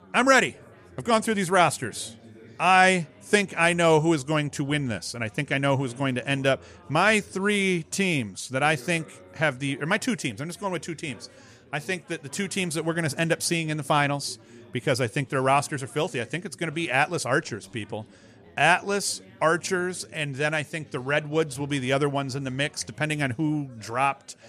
I'm ready. I've gone through these rosters. I think I know who is going to win this and I think I know who is going to end up. My three teams that I think have the or my two teams. I'm just going with two teams. I think that the two teams that we're going to end up seeing in the finals because I think their rosters are filthy. I think it's going to be Atlas Archers people. Atlas Archers and then I think the Redwoods will be the other ones in the mix depending on who dropped